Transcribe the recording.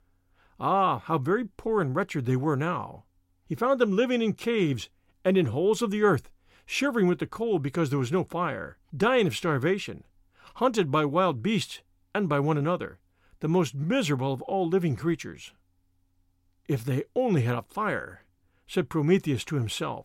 Ah, how very poor and wretched they were now! He found them living in caves and in holes of the earth. Shivering with the cold because there was no fire, dying of starvation, hunted by wild beasts and by one another, the most miserable of all living creatures. If they only had a fire, said Prometheus to